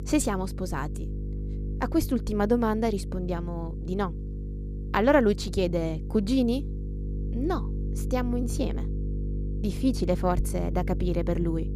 Se siamo sposati? A quest'ultima domanda rispondiamo di no. Allora lui ci chiede cugini? No, stiamo insieme. Difficile forse da capire per lui.